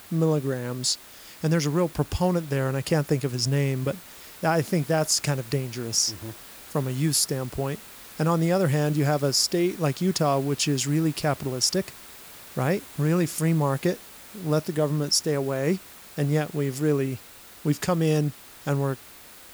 milligrams. And there's a real proponent there and I can't think of his name, but I think that's kind of dangerous mm-hmm. from a use standpoint. And on the other hand, you have a state like Utah which is really capitalistic, right? Really free market, let the government stay away, and yet we've really we've come in and we're